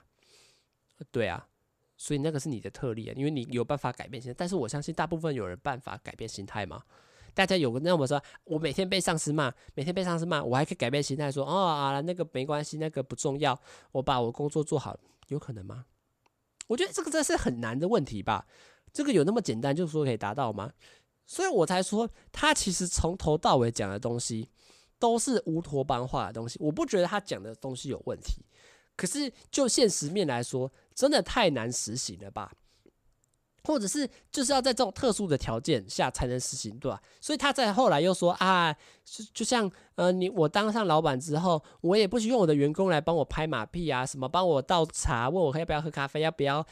。对啊，所以那个是你的特例、啊，因为你有办法改变心态。但是我相信大部分有人办法改变心态嘛。大家有个那么说，我每天被上司骂，每天被上司骂，我还可以改变心态说，哦，啊，那个没关系，那个不重要，我把我工作做好，有可能吗？我觉得这个真的是很难的问题吧。这个有那么简单，就说可以达到吗？所以我才说，他其实从头到尾讲的东西都是乌托邦化的东西。我不觉得他讲的东西有问题，可是就现实面来说，真的太难实行了吧？或者是就是要在这种特殊的条件下才能实行，对吧？所以他在后来又说啊，就就像呃，你我当上老板之后，我也不许用我的员工来帮我拍马屁啊，什么帮我倒茶、问我要不要喝咖啡、要不要